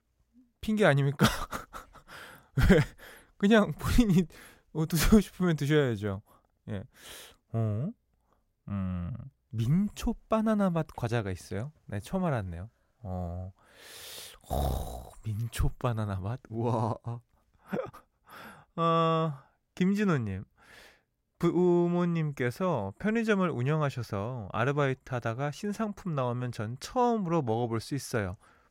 핑계 아닙니까? 왜? 그냥 본인이 드시고 싶으면 드셔야죠. 예. 어? 음, 민초 바나나 맛 과자가 있어요? 네, 처음 알았네요. 어, 오, 민초 바나나 맛? 우와. 어, 김진호님, 부모님께서 편의점을 운영하셔서 아르바이트 하다가 신상품 나오면 전 처음으로 먹어볼 수 있어요.